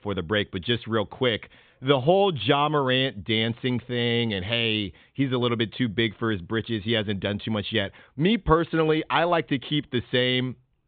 the break, but just real quick, the whole John ja Morant dancing thing and hey, he's a little bit too big for his britches. He hasn't done too much yet. Me personally, I like to keep the same